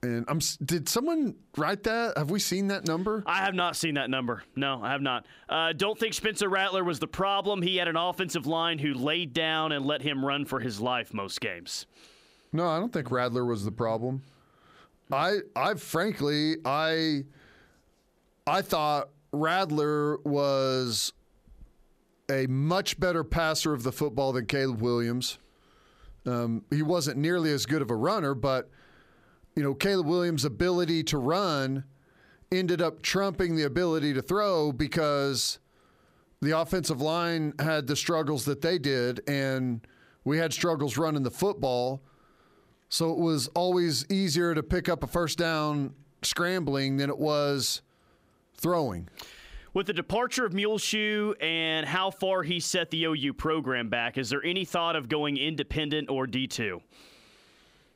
And I'm, did someone write that? Have we seen that number? I have not seen that number. No, I have not. Uh, don't think Spencer Rattler was the problem. He had an offensive line who laid down and let him run for his life most games. No, I don't think Rattler was the problem. I, I frankly, I, I thought Rattler was a much better passer of the football than Caleb Williams. Um, he wasn't nearly as good of a runner, but. You know Caleb Williams' ability to run ended up trumping the ability to throw because the offensive line had the struggles that they did, and we had struggles running the football. So it was always easier to pick up a first down scrambling than it was throwing. With the departure of Muleshoe and how far he set the OU program back, is there any thought of going independent or D two?